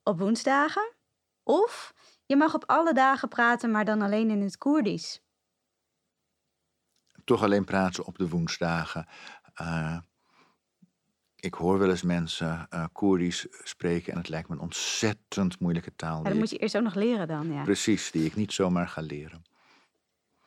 op woensdagen of je mag op alle dagen praten, maar dan alleen in het Koerdisch? Toch alleen praten op de woensdagen. Uh, ik hoor wel eens mensen uh, Koerisch spreken en het lijkt me een ontzettend moeilijke taal. Ja, dat ik... moet je eerst ook nog leren, dan? Ja. Precies, die ik niet zomaar ga leren.